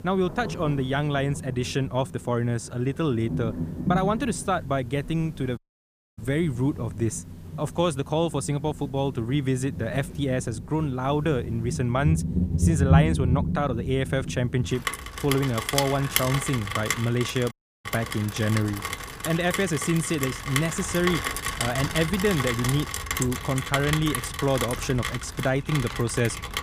Now, we'll touch on the Young Lions' addition of the foreigners a little later, but I wanted to start by getting to the very root of this. Of course, the call for Singapore football to revisit the FTS has grown louder in recent months since the Lions were knocked out of the AFF Championship. Following a 4 1 trouncing by Malaysia back in January. And the FS has since said that it's necessary uh, and evident that we need to concurrently explore the option of expediting the process